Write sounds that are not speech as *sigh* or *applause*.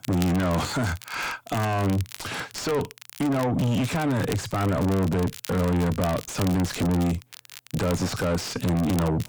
then you know. *laughs* um, so, you know, you, you kind of expounded a little bit earlier about some things committee does discuss and, you know,